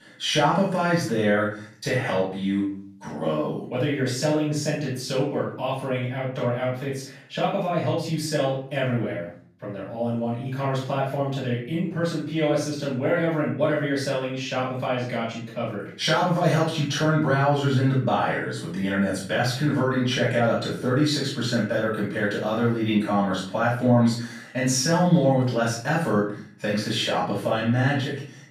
Shopify's there to help you grow. Whether you're selling scented soap or offering outdoor outfits, Shopify helps you sell everywhere from their all-in-one e-commerce platform to their in-person POS system, wherever and whatever you're selling, Shopify's got you covered. Shopify helps you turn browsers into buyers with the internet's best converting checkout up to 36% better compared to other leading commerce platforms and sell more with less effort thanks to Shopify magic,